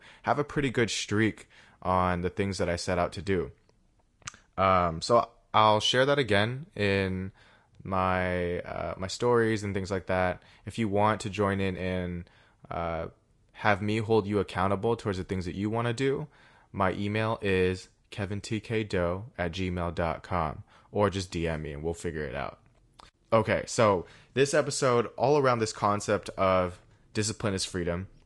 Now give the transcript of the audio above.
have a pretty good streak on the things that i set out to do um, so i'll share that again in my uh, my stories and things like that. If you want to join in and uh, have me hold you accountable towards the things that you want to do, my email is doe at gmail.com or just DM me and we'll figure it out. Okay, so this episode, all around this concept of discipline is freedom,